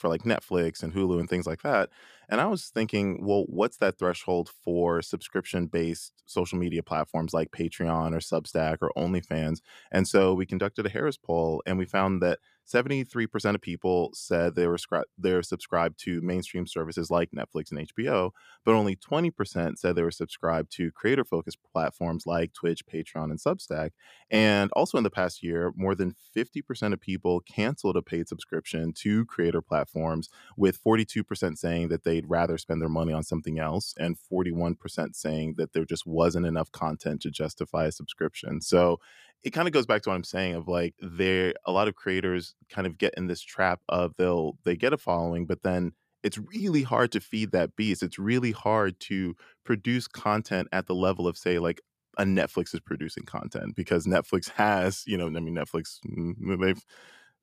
like Netflix and Hulu and things like that. And I was thinking, well, what's that threshold for subscription based social media platforms like Patreon or Substack or OnlyFans? And so we conducted a Harris poll and we found that. Seventy three percent of people said they were, scri- they were subscribed to mainstream services like Netflix and HBO, but only twenty percent said they were subscribed to creator focused platforms like Twitch, Patreon, and Substack. And also in the past year, more than fifty percent of people canceled a paid subscription to creator platforms, with forty two percent saying that they'd rather spend their money on something else, and forty one percent saying that there just wasn't enough content to justify a subscription. So it kind of goes back to what I'm saying of like there a lot of creators kind of get in this trap of they'll they get a following, but then it's really hard to feed that beast. It's really hard to produce content at the level of say like a Netflix is producing content because Netflix has, you know, I mean Netflix, they've